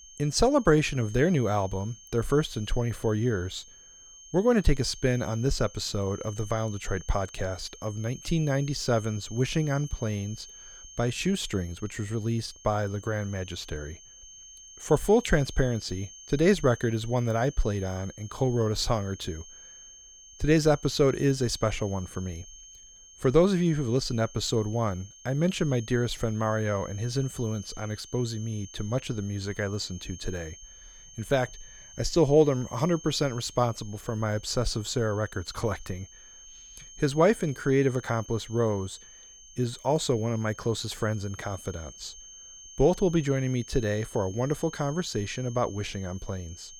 In celebration of their new album, their first in 24 years, we're going to take a spin on this episode of the Vinyl Detroit podcast of 1997's Wishing on Planes by Shoestrings which was released by Le Grand Magistery. For full transparency, today's record is one that I played on and co-wrote a song or two. Today's episode is a special one for me. For those of you who have listened to episode 1, I mentioned my dearest friend Mario and his influence on exposing me to much of the music I listen to today. In fact, I still hold him 100% responsible for my obsessive Sarah records collecting. His wife and creative accomplice, Rose, is also one of my closest friends and confidants. Both will be joining me today for a wonderful conversation about wishing on planes.